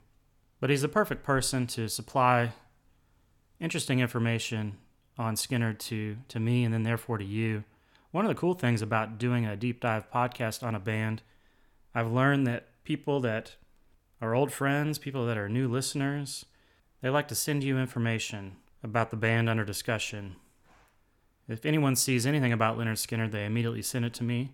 But he's the perfect person to supply interesting information on Skinner to, to me, and then therefore to you. One of the cool things about doing a deep dive podcast on a band, I've learned that people that are old friends, people that are new listeners, they like to send you information about the band under discussion. If anyone sees anything about Leonard Skinner, they immediately send it to me.